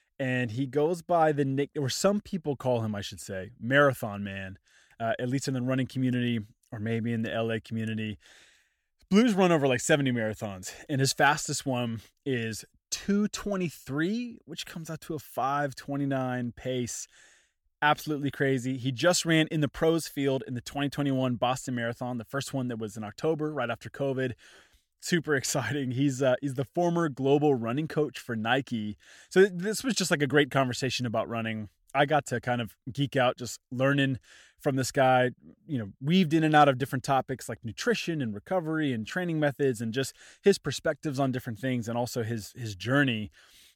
and he goes by the nick, or some people call him, I should say, Marathon Man, uh, at least in the running community, or maybe in the LA community blue's run over like 70 marathons and his fastest one is 223 which comes out to a 529 pace absolutely crazy he just ran in the pros field in the 2021 boston marathon the first one that was in october right after covid super exciting he's uh he's the former global running coach for nike so this was just like a great conversation about running I got to kind of geek out just learning from this guy, you know, weaved in and out of different topics like nutrition and recovery and training methods and just his perspectives on different things and also his his journey,